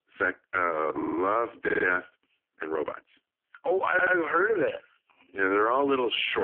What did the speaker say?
Sec- uh, love death and robots oh i've heard of it Now, they're all little